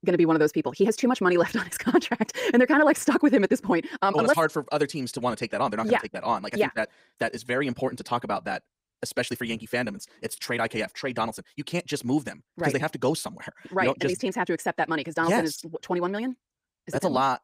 going to be one of those people. He has too much money left on his contract and they're kind of like stuck with him at this point. Um well, unless... and it's hard for other teams to want to take that on. They're not going to yeah. take that on. Like I yeah. think that that is very important to talk about that Especially for Yankee fandom, it's it's trade IKF trade Donaldson. You can't just move them right. because they have to go somewhere. Right, and just... these teams have to accept that money because Donaldson yes. is twenty one million. Is that's a million? lot.